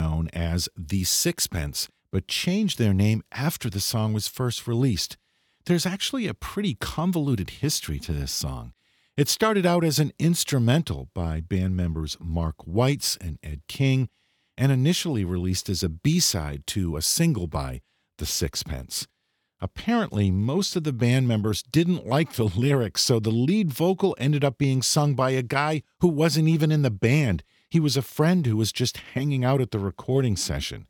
as The Sixpence, but changed their name after the song was first released. There's actually a pretty convoluted history to this song. It started out as an instrumental by band members Mark Weitz and Ed King, and initially released as a B side to a single by The Sixpence. Apparently, most of the band members didn't like the lyrics, so the lead vocal ended up being sung by a guy who wasn't even in the band. He was a friend who was just hanging out at the recording session.